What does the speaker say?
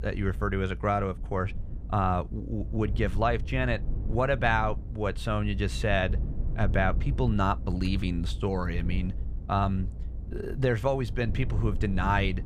that you refer to as a grotto, of course, uh, w- would give life. Janet, what about what Sonia just said about people not believing the story? I mean, um, there's always been people who have denied.